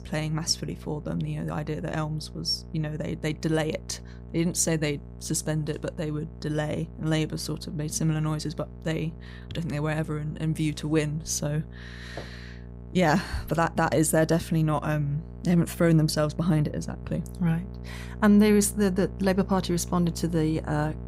playing massively for them, you know, the idea that Elms was, you know, they they delay it. They didn't say they'd suspend it, but they would delay. And Labour sort of made similar noises, but they I don't think they were ever in, in view to win. So yeah. But that that is they're definitely not um they haven't thrown themselves behind it exactly. Right. And there is the, the Labour Party responded to the uh,